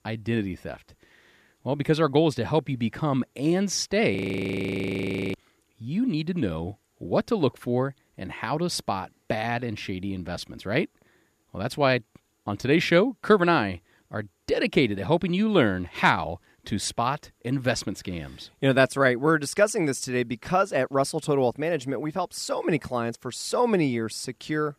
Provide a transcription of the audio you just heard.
identity theft? Well, because our goal is to help you become and stay you need to know what to look for and how to spot bad and shady investments, right? Well, that's why on today's show, Curve and I are dedicated to helping you learn how. To spot investment scams. You know, that's right. We're discussing this today because at Russell Total Wealth Management, we've helped so many clients for so many years secure